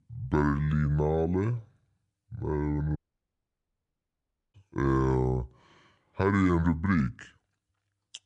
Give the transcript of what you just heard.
Berlinale, jag vet inte hur Eh, här är en rubrik.